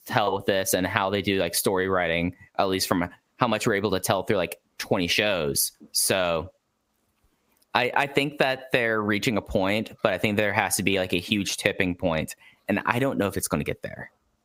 tell with this and how they do like story writing, at least from how much we're able to tell through like 20 shows. So I I think that they're reaching a point, but I think there has to be like a huge tipping point. And I don't know if it's going to get there.